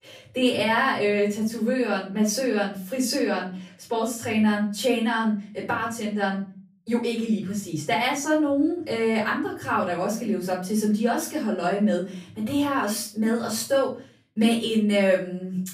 Det er øh, tatovøren, massøren, frisøren, sportstræneren, tjeneren, bartenderen. Jo, ikke lige præcis. Der er så nogle øh, andre krav, der jo også skal leves op til, som de også skal holde øje med. Men det her med at stå med en,